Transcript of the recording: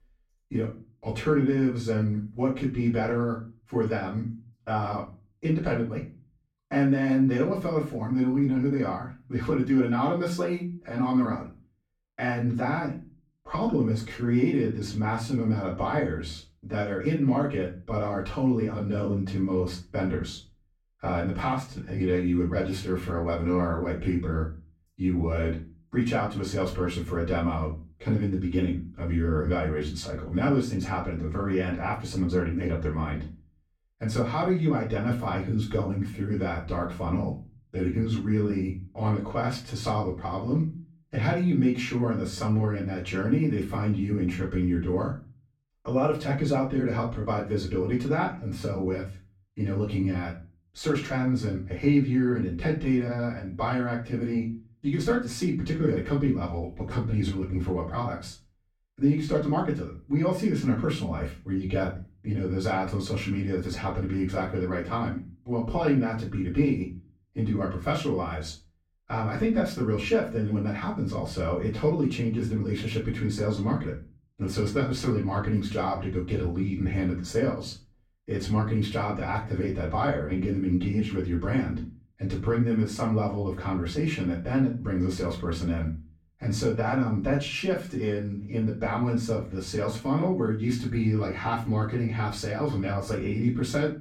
you know, alternatives and what could be better for them uh, independently. And then they don't want to fill a form. They don't want know who they are. They want to do it anonymously and on their own. And that problem has created this massive amount of buyers that are in market but are totally unknown to most vendors. Uh, in the past, you know, you would register for a webinar, a white paper you would reach out to a salesperson for a demo kind of in the beginning of your evaluation cycle. Now those things happen at the very end after someone's already made up their mind. And so how do you identify who's going through that dark funnel, that who's really on a quest to solve a problem. And how do you make sure that somewhere in that journey they find you in tripping your door? A lot of tech is out there to help provide visibility to that. And so with you know looking at search trends and behavior and intent data and buyer activity, you can start to see, particularly at a company level, what companies are looking for, what products. And then you can start to market to them. We all see this in our personal life, where you get, you know, those ads on social media that just happen to be exactly the right time. Well, applying that to B2B into our professional lives, um, I think that's the real shift. And when that happens also, it totally changes the relationship between sales and marketing. And so it's not necessarily marketing's job to go get a lead and hand at the sales. It's marketing's job to activate that buyer and get them engaged with your brand. And to bring them in some level of conversation that then it brings a salesperson in, and so that um, that shift in in the balance of the sales funnel, where it used to be like half marketing, half sales, and well now it's like eighty percent